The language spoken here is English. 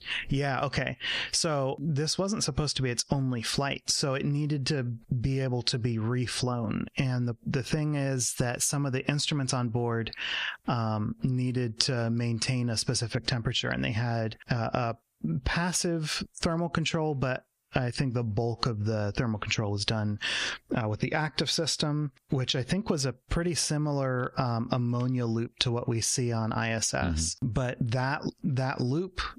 yeah, okay. So this wasn't supposed to be its only flight. So it needed to be able to be reflown. And the the thing is that some of the instruments on board um needed to maintain a specific temperature and they had uh a passive thermal control, but I think the bulk of the thermal control was done uh, with the active system, which I think was a pretty similar um, ammonia loop to what we see on ISS. Mm-hmm. But that, that loop